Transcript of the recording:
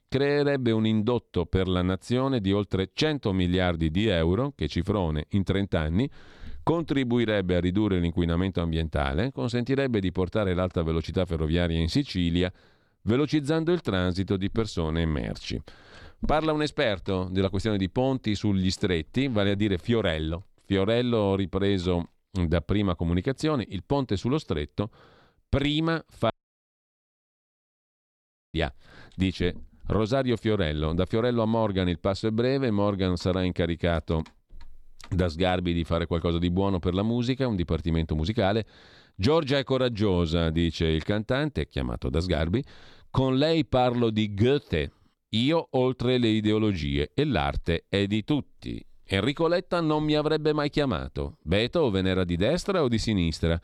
creerebbe un indotto per la nazione di oltre 100 miliardi di euro, che cifrone in 30 anni contribuirebbe a ridurre l'inquinamento ambientale, consentirebbe di portare l'alta velocità ferroviaria in Sicilia, velocizzando il transito di persone e merci. Parla un esperto della questione di ponti sugli stretti, vale a dire Fiorello. Fiorello ripreso da prima comunicazione, il ponte sullo stretto Prima fate Sicilia, dice Rosario Fiorello. Da Fiorello a Morgan il passo è breve, Morgan sarà incaricato da Sgarbi di fare qualcosa di buono per la musica, un dipartimento musicale. Giorgia è coraggiosa, dice il cantante, chiamato da Sgarbi. Con lei parlo di Goethe, io oltre le ideologie e l'arte è di tutti. Enrico Letta non mi avrebbe mai chiamato. Beto venera di destra o di sinistra.